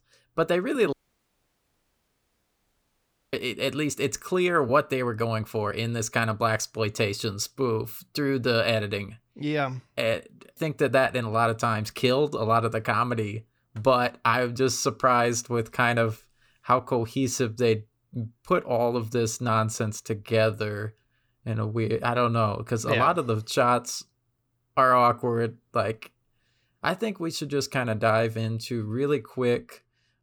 But they really uh, it, at least it's clear what they were going for in this kind of black blaxploitation spoof through the editing. Yeah. I think that that in a lot of times killed a lot of the comedy. But I'm just surprised with kind of how cohesive they. Put all of this nonsense together in a way. I don't know, because yeah. a lot of the shots are awkward. Like, I think we should just kind of dive into really quick.